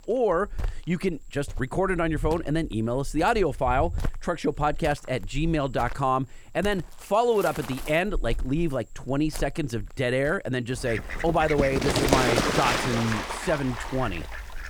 Or you can just record it on your phone and then email us the audio file, truckshowpodcast at gmail.com. And then follow it up at the end, like leave like 20 seconds of dead air, and then just say, oh, by the way, this is my Datsun 720.